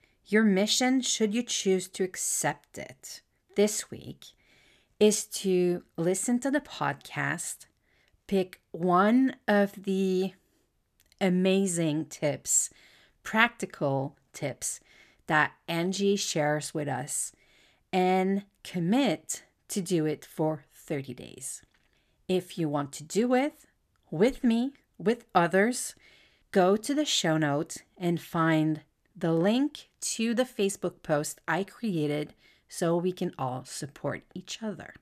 your mission, should you choose to accept it this week, is to listen to the podcast, pick one of the amazing tips, practical tips, that Angie shares with us and commit to do it for 30 days. If you want to do it with me, with others, go to the show notes and find the link to the Facebook post I created so we can all support each other.